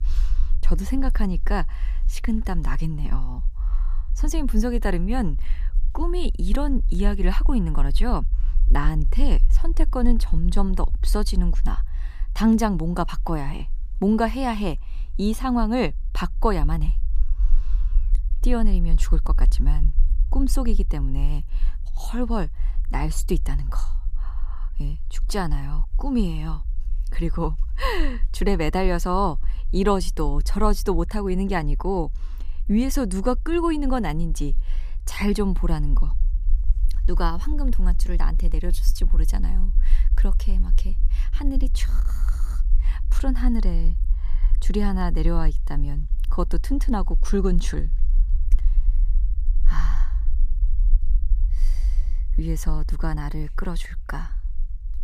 저도 생각하니까 식은땀 나겠네요. 선생님 분석에 따르면 꿈이 이런 이야기를 하고 있는 거라죠. 나한테 선택권은 점점 더 없어지는구나. 당장 뭔가 바꿔야 해. 뭔가 해야 해. 이 상황을 바꿔야만 해. 뛰어내리면 죽을 것 같지만 꿈속이기 때문에 헐벌 날 수도 있다는 거. 예, 죽지 않아요. 꿈이에요. 그리고 줄에 매달려서 이러지도 저러지도 못하고 있는 게 아니고 위에서 누가 끌고 있는 건 아닌지 잘좀 보라는 거. 누가 황금 동아줄을 나한테 내려줬을지 모르잖아요. 그렇게 막해 하늘이 촥 푸른 하늘에 줄이 하나 내려와 있다면 그것도 튼튼하고 굵은 줄. 아 위에서 누가 나를 끌어줄까?